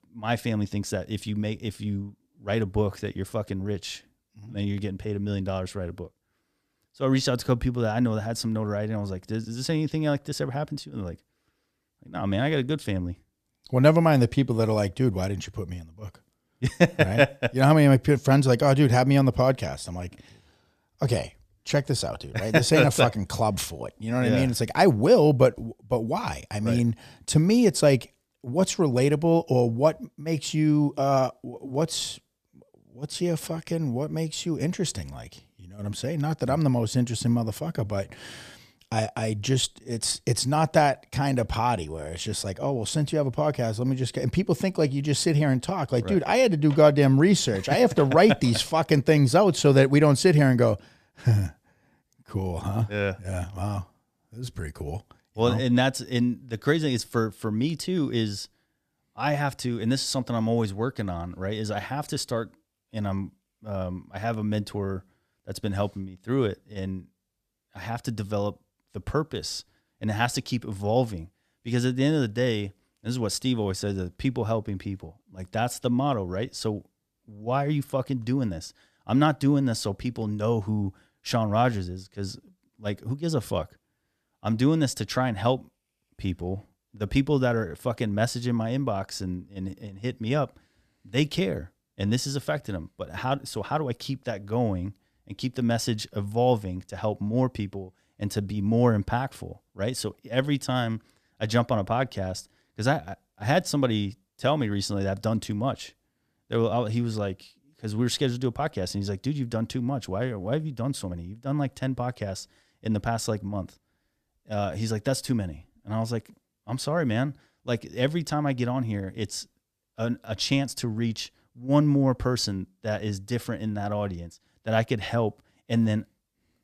my family thinks that if you make if you write a book that you're fucking rich, and mm-hmm. you're getting paid a million dollars to write a book. So I reached out to a couple of people that I know that had some notoriety, and I was like, is this anything like this ever happened to you?" And They're like, "No, nah, man. I got a good family." Well, never mind the people that are like, "Dude, why didn't you put me in the book?" right? You know how many of my friends are like, "Oh, dude, have me on the podcast." I'm like okay check this out dude Right, this ain't a fucking club for it you know what yeah. i mean it's like i will but, but why i mean right. to me it's like what's relatable or what makes you uh, what's what's your fucking what makes you interesting like you know what i'm saying not that i'm the most interesting motherfucker but I, I just it's it's not that kind of potty where it's just like, oh well since you have a podcast, let me just get, and people think like you just sit here and talk. Like, right. dude, I had to do goddamn research. I have to write these fucking things out so that we don't sit here and go, cool, huh? Yeah. Yeah. Wow. This is pretty cool. Well, you know? and that's in the crazy thing is for, for me too, is I have to and this is something I'm always working on, right? Is I have to start and I'm um, I have a mentor that's been helping me through it, and I have to develop the purpose and it has to keep evolving. Because at the end of the day, this is what Steve always says is people helping people. Like that's the motto, right? So why are you fucking doing this? I'm not doing this so people know who Sean Rogers is. Cause like who gives a fuck? I'm doing this to try and help people. The people that are fucking messaging my inbox and and, and hit me up, they care. And this is affecting them. But how so how do I keep that going and keep the message evolving to help more people? And to be more impactful, right? So every time I jump on a podcast, because I I had somebody tell me recently that I've done too much. There, he was like, because we were scheduled to do a podcast, and he's like, dude, you've done too much. Why Why have you done so many? You've done like ten podcasts in the past like month. Uh, he's like, that's too many. And I was like, I'm sorry, man. Like every time I get on here, it's an, a chance to reach one more person that is different in that audience that I could help, and then.